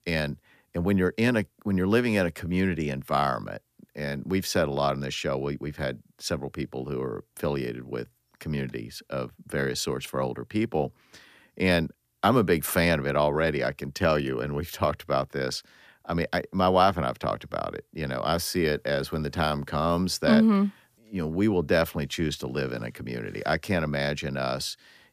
and and when you're in a when you're living in a community environment, and we've said a lot on this show, we, we've had several people who are affiliated with communities of various sorts for older people, and I'm a big fan of it already. I can tell you, and we've talked about this. I mean, I, my wife and I've talked about it. You know, I see it as when the time comes that. Mm-hmm. You know, we will definitely choose to live in a community. I can't imagine us,